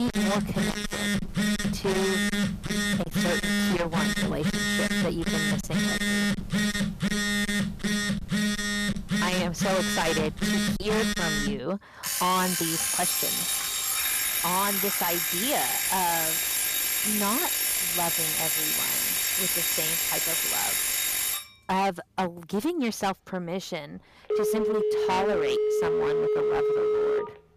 more connected to a certain tier one relationship that you've been missing lately. I am so excited to hear from you on these questions, on this idea of not loving everyone with the same type of love. Of a, giving yourself permission to simply tolerate someone with the love of the Lord,